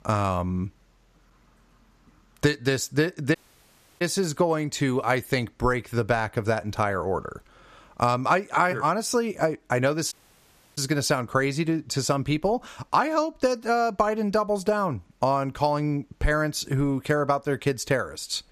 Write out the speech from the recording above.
Um, th- this th- this is going to, I think, break the back of that entire order. Um, I, I, I honestly I, I know this is going to sound crazy to, to some people. I hope that uh, Biden doubles down on calling parents who care about their kids terrorists.